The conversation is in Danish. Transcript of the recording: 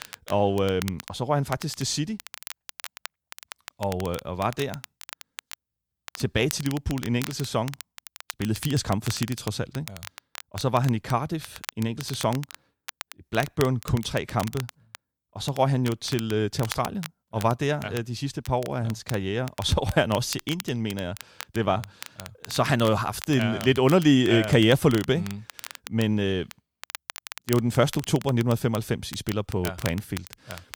og, øh, og så røg han faktisk til City. Og, øh, og var der. Tilbage til Liverpool en enkelt sæson. Spillede 80 kampe for City trods alt, ikke? Ja. Og så var han i Cardiff en enkelt sæson, i Blackburn kun tre kampe, og så røg han jo til til Australien og ja, var der ja. de sidste par år af ja. hans karriere, og så var han også til Indien, mener jeg. Det var ja. Ja. Ja. så han har jo haft ja, ja. en lidt underlig ja. uh, karriereforløb, ikke? Mm-hmm. Men uh, det var den 1. oktober 1995 i spiller på, ja. på Anfield. Ja.